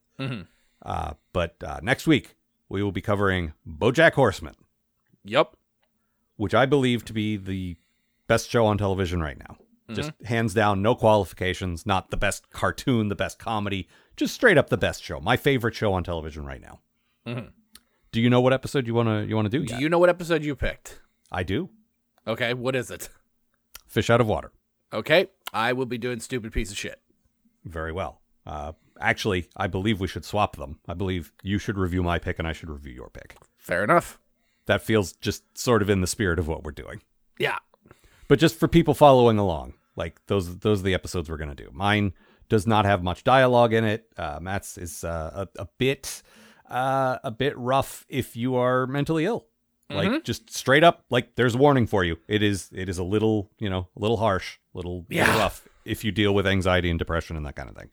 Mm-hmm. Uh, but uh next week we will be covering BoJack Horseman. Yep, which I believe to be the Best show on television right now, just mm-hmm. hands down, no qualifications. Not the best cartoon, the best comedy, just straight up the best show. My favorite show on television right now. Mm-hmm. Do you know what episode you want to you want to do? Do yet? you know what episode you picked? I do. Okay, what is it? Fish out of water. Okay, I will be doing stupid piece of shit. Very well. Uh, actually, I believe we should swap them. I believe you should review my pick, and I should review your pick. Fair enough. That feels just sort of in the spirit of what we're doing. Yeah but just for people following along like those those are the episodes we're gonna do mine does not have much dialogue in it uh, matt's is uh, a, a bit uh, a bit rough if you are mentally ill like mm-hmm. just straight up like there's a warning for you it is it is a little you know a little harsh a little, yeah. little rough if you deal with anxiety and depression and that kind of thing